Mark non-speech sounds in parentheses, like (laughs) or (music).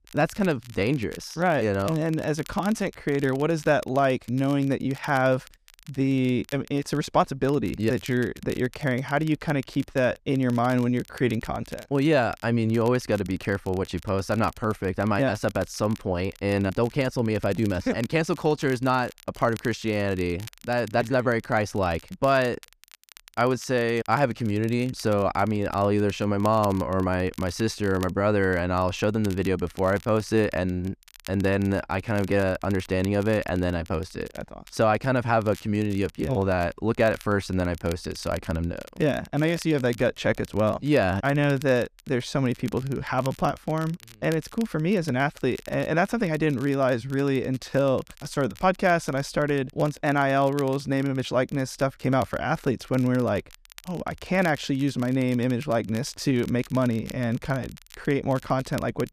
That's kind of dangerous, right? You know. And, and as a content creator, what is that like knowing that you have the I mean, it's a responsibility yeah. that you're that you're carrying? How do you kind of keep that in your mind when you're creating content? Well, yeah, I mean, you always got to be careful what you post. I'm not perfect. I might yeah. mess up at some point, and don't cancel me if I do mess up. (laughs) and cancel culture is not a part of Christianity. That that's not very Christ-like, but i would say i have a community so i mean i'll either show my mom or my, my sister or my brother and i'll show them the video before i post it and and then I kind of get an understanding of it and then I post it. I thought awesome. So I kind of have a community of people yeah. that look at it first and then I post it. So I kind of know. Yeah. And I guess you have that gut check as well. Yeah. I know that there's so many people who have a platform mm-hmm. and it's cool for me as an athlete. And that's something I didn't realize really until I started the podcast and I started once NIL rules, name, image, likeness stuff came out for athletes when we we're like, Oh, I can actually use my name, image likeness to make money and kind of create more content like what